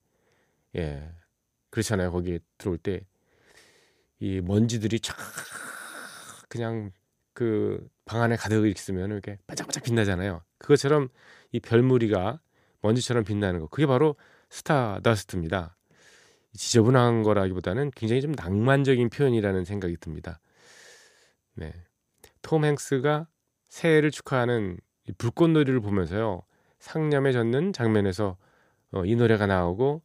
예, 그렇잖아요 거기에 들어올 때이 먼지들이 촥 그냥 그방 안에 가득 있으면 이렇게 반짝반짝 빛나잖아요 그것처럼 이 별무리가 먼지처럼 빛나는 거 그게 바로 스타 다스트입니다 지저분한 거라기보다는 굉장히 좀 낭만적인 표현이라는 생각이 듭니다. 네. 톰 행스가 새해를 축하하는 이 불꽃놀이를 보면서요 상념에 젖는 장면에서 어, 이 노래가 나오고